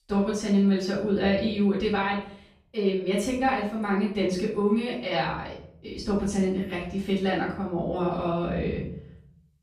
meldte sig ud af EU, og det var jeg tænker, at for mange danske unge er Storbritannien et rigtig fedt land at komme over og,